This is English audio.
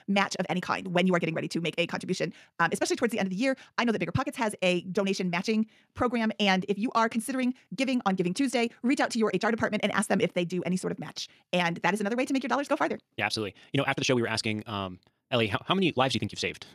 match of any kind when you are getting ready to make a contribution, um, especially towards the end of the year. I know that Bigger Pockets has a donation matching. Program. And if you are considering giving on Giving Tuesday, reach out to your HR department and ask them if they do any sort of match. And that is another way to make your dollars go farther. Yeah, absolutely. You know, after the show, we were asking um, Ellie, how, how many lives do you think you've saved?